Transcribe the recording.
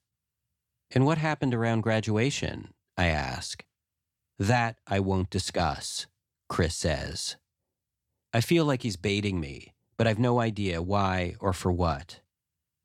And what happened around graduation, I ask? That I won't discuss, Chris says. I feel like he's baiting me, but I've no idea why or for what.